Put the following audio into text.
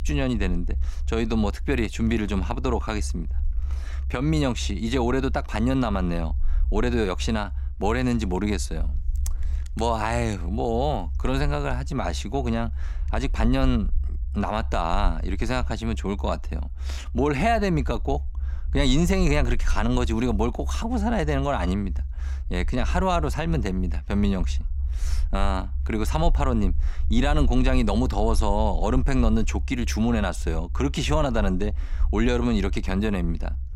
10주년이 되는데 저희도 뭐 특별히 준비를 좀하보도록 하겠습니다. 변민영 씨, 이제 올해도 딱반년 남았네요. 올해도 역시나 뭘 했는지 모르겠어요. 뭐, 아유, 뭐, 그런 생각을 하지 마시고, 그냥, 아직 반년 남았다. 이렇게 생각하시면 좋을 것 같아요. 뭘 해야 됩니까, 꼭? 그냥 인생이 그냥 그렇게 가는 거지. 우리가 뭘꼭 하고 살아야 되는 건 아닙니다. 예, 그냥 하루하루 살면 됩니다. 변민영 씨. 아, 그리고 358호님. 일하는 공장이 너무 더워서 얼음팩 넣는 조끼를 주문해 놨어요. 그렇게 시원하다는데 올여름은 이렇게 견뎌냅니다.